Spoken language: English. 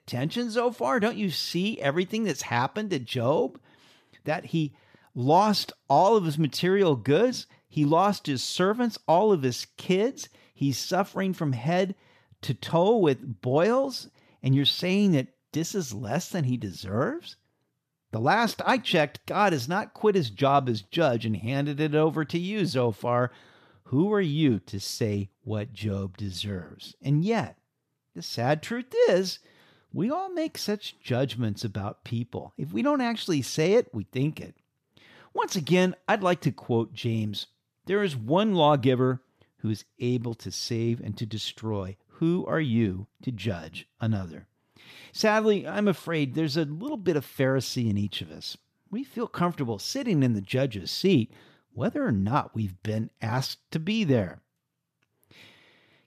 so far? Don't you see everything that's happened to Job? That he lost all of his material goods. He lost his servants, all of his kids, he's suffering from head to toe with boils, and you're saying that this is less than he deserves. The last I checked, God has not quit his job as judge and handed it over to you so far. Who are you to say what job deserves? And yet, the sad truth is, we all make such judgments about people. if we don't actually say it, we think it. Once again, I'd like to quote James. There is one lawgiver who is able to save and to destroy. Who are you to judge another? Sadly, I'm afraid there's a little bit of Pharisee in each of us. We feel comfortable sitting in the judge's seat, whether or not we've been asked to be there.